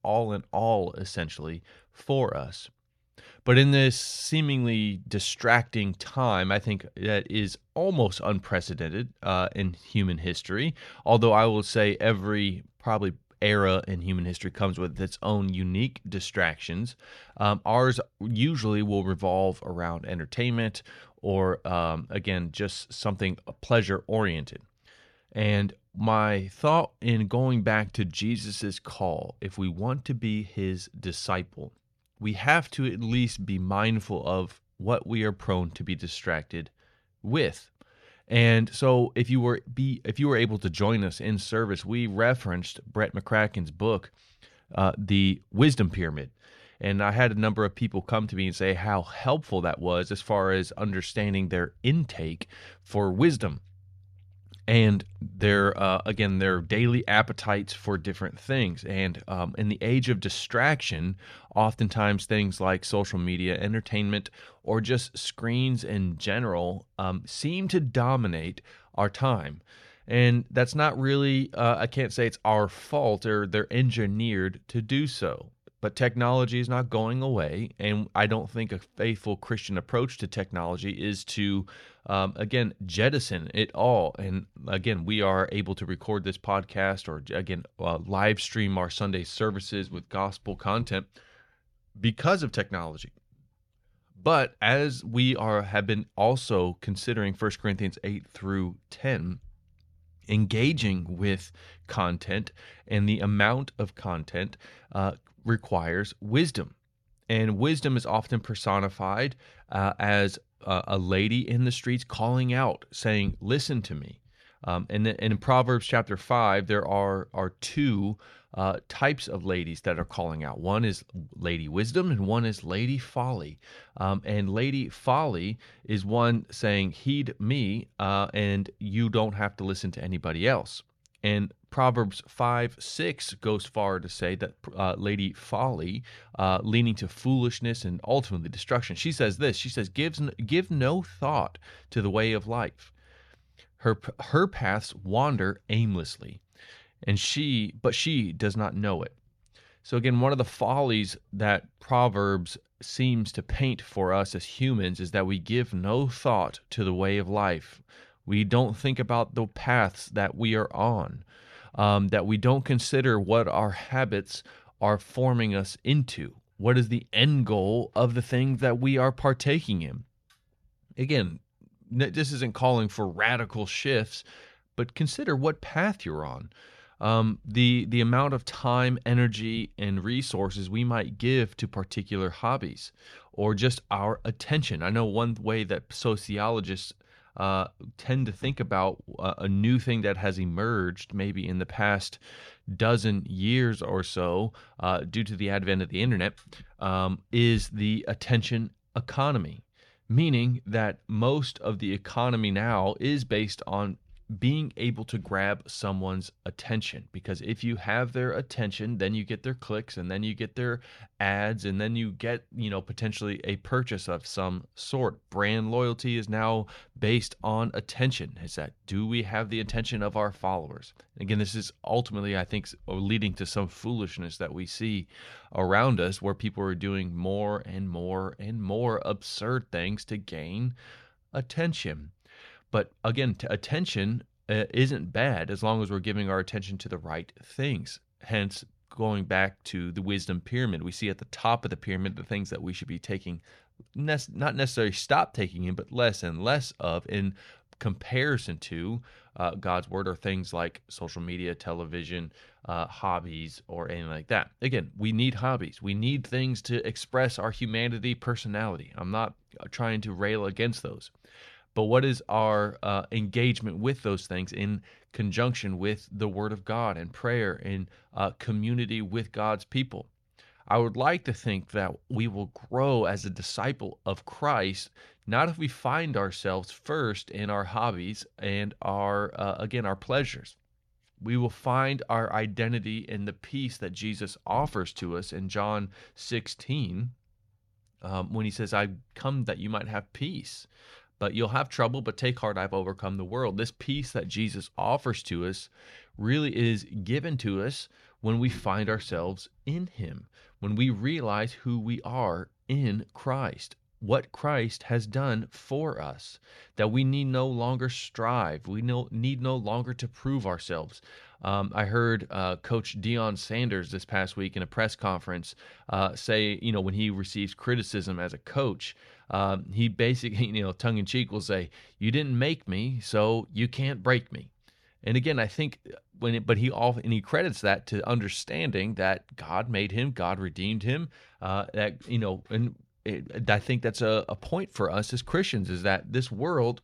all in all essentially for us. But in this seemingly distracting time, I think that is almost unprecedented uh, in human history, although I will say every probably Era in human history comes with its own unique distractions. Um, ours usually will revolve around entertainment or, um, again, just something pleasure-oriented. And my thought in going back to Jesus's call: if we want to be His disciple, we have to at least be mindful of what we are prone to be distracted with. And so, if you, were be, if you were able to join us in service, we referenced Brett McCracken's book, uh, The Wisdom Pyramid. And I had a number of people come to me and say how helpful that was as far as understanding their intake for wisdom. And they uh, again, their daily appetites for different things. And um, in the age of distraction, oftentimes things like social media, entertainment, or just screens in general um, seem to dominate our time. And that's not really, uh, I can't say it's our fault or they're, they're engineered to do so. But technology is not going away. And I don't think a faithful Christian approach to technology is to, um, again, jettison it all. And again, we are able to record this podcast or, again, uh, live stream our Sunday services with gospel content because of technology. But as we are have been also considering First Corinthians 8 through 10, engaging with content and the amount of content, uh, Requires wisdom, and wisdom is often personified uh, as a a lady in the streets calling out, saying, "Listen to me." Um, And and in Proverbs chapter five, there are are two uh, types of ladies that are calling out. One is Lady Wisdom, and one is Lady Folly. Um, And Lady Folly is one saying, "Heed me, uh, and you don't have to listen to anybody else." and Proverbs five six goes far to say that uh, Lady Folly, uh, leaning to foolishness and ultimately destruction. She says this. She says, "Gives give no thought to the way of life. Her her paths wander aimlessly, and she but she does not know it." So again, one of the follies that Proverbs seems to paint for us as humans is that we give no thought to the way of life. We don't think about the paths that we are on. Um, that we don't consider what our habits are forming us into. What is the end goal of the thing that we are partaking in? Again, this isn't calling for radical shifts, but consider what path you're on. Um, the the amount of time, energy, and resources we might give to particular hobbies, or just our attention. I know one way that sociologists uh, tend to think about a new thing that has emerged maybe in the past dozen years or so uh, due to the advent of the internet um, is the attention economy, meaning that most of the economy now is based on. Being able to grab someone's attention because if you have their attention, then you get their clicks and then you get their ads and then you get, you know, potentially a purchase of some sort. Brand loyalty is now based on attention. Is that do we have the attention of our followers? Again, this is ultimately, I think, leading to some foolishness that we see around us where people are doing more and more and more absurd things to gain attention but again to attention uh, isn't bad as long as we're giving our attention to the right things hence going back to the wisdom pyramid we see at the top of the pyramid the things that we should be taking ne- not necessarily stop taking in but less and less of in comparison to uh, god's word are things like social media television uh, hobbies or anything like that again we need hobbies we need things to express our humanity personality i'm not trying to rail against those what is our uh, engagement with those things in conjunction with the word of god and prayer and uh, community with god's people i would like to think that we will grow as a disciple of christ not if we find ourselves first in our hobbies and our uh, again our pleasures we will find our identity in the peace that jesus offers to us in john 16 um, when he says i come that you might have peace but you'll have trouble, but take heart, I've overcome the world. This peace that Jesus offers to us really is given to us when we find ourselves in Him, when we realize who we are in Christ what christ has done for us that we need no longer strive we know, need no longer to prove ourselves um, i heard uh, coach dion sanders this past week in a press conference uh, say you know when he receives criticism as a coach um, he basically you know tongue in cheek will say you didn't make me so you can't break me and again i think when it, but he often and he credits that to understanding that god made him god redeemed him uh that you know and it, I think that's a, a point for us as Christians is that this world